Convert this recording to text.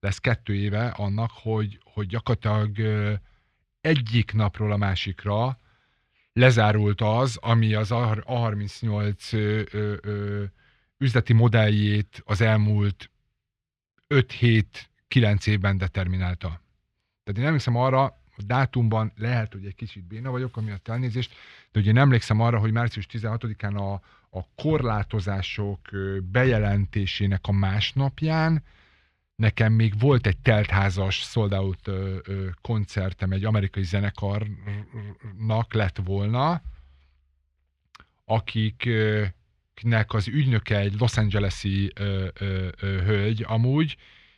lesz kettő éve annak, hogy, hogy gyakorlatilag egyik napról a másikra lezárult az, ami az A38 üzleti modelljét az elmúlt 5-7-9 évben determinálta. Tehát én emlékszem arra, a dátumban lehet, hogy egy kicsit béna vagyok, ami a de ugye én emlékszem arra, hogy március 16-án a, a korlátozások bejelentésének a másnapján nekem még volt egy teltházas sold-out koncertem, egy amerikai zenekarnak lett volna, akiknek az ügynöke egy Los Angeles-i hölgy amúgy,